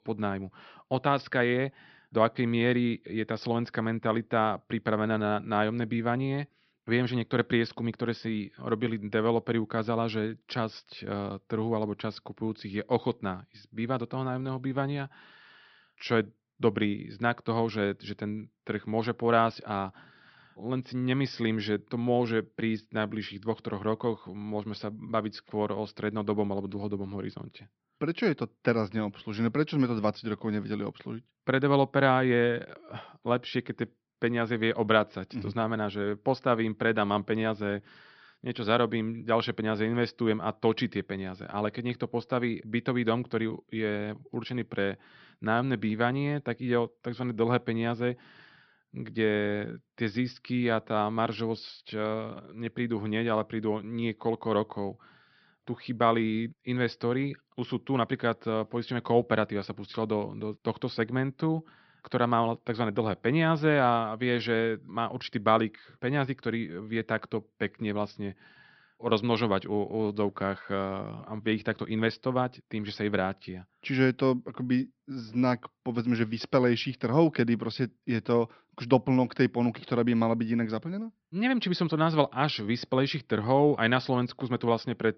podnájmu. Otázka je, do akej miery je tá slovenská mentalita pripravená na nájomné bývanie. Viem, že niektoré prieskumy, ktoré si robili developeri, ukázala, že časť trhu alebo časť kupujúcich je ochotná ísť bývať do toho nájomného bývania, čo je dobrý znak toho, že, že ten trh môže porásť a len si nemyslím, že to môže prísť v najbližších 2-3 rokoch. Môžeme sa baviť skôr o strednodobom alebo dlhodobom horizonte. Prečo je to teraz neobslúžené? Prečo sme to 20 rokov nevideli obslužiť? Pre developera je lepšie, keď tie peniaze vie obracať. Mm. To znamená, že postavím, predám, mám peniaze, niečo zarobím, ďalšie peniaze investujem a točí tie peniaze. Ale keď niekto postaví bytový dom, ktorý je určený pre nájomné bývanie, tak ide o tzv. dlhé peniaze kde tie zisky a tá maržovosť neprídu hneď, ale prídu niekoľko rokov. Tu chýbali investori, už sú tu napríklad poistňujeme kooperatíva sa pustila do, do, tohto segmentu, ktorá má tzv. dlhé peniaze a vie, že má určitý balík peniazy, ktorý vie takto pekne vlastne rozmnožovať o odovkách a vie ich takto investovať tým, že sa ich vrátia. Čiže je to akoby znak, povedzme, že vyspelejších trhov, kedy je to doplnok tej ponuky, ktorá by mala byť inak zaplnená? Neviem, či by som to nazval až vyspelejších trhov. Aj na Slovensku sme tu vlastne